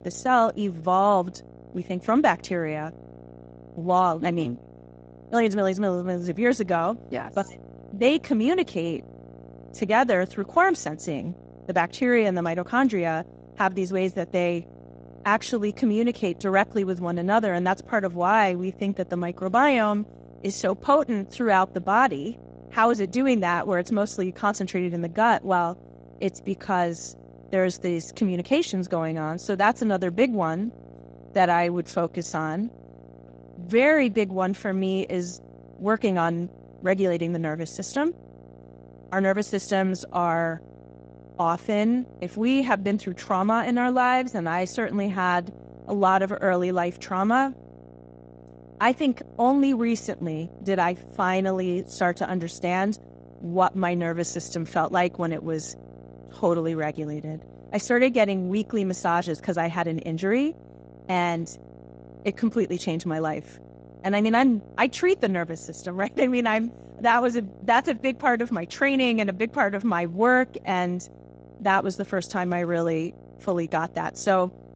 the cell evolved, we think, from bacteria long, mm-hmm. I mean, millions, millions, millions, millions of years ago. Yeah. But they communicate together through quorum sensing. The bacteria and the mitochondria have these ways that they actually communicate directly with one another. And that's part of why we think that the microbiome is so potent throughout the body. How is it doing that where it's mostly concentrated in the gut? Well- it's because there's these communications going on. So that's another big one that I would focus on. Very big one for me is working on regulating the nervous system. Our nervous systems are often, if we have been through trauma in our lives, and I certainly had a lot of early life trauma. I think only recently did I finally start to understand what my nervous system felt like when it was totally regulated i started getting weekly massages because i had an injury and it completely changed my life and i mean I'm, i treat the nervous system right i mean i'm that was a that's a big part of my training and a big part of my work and that was the first time i really fully got that so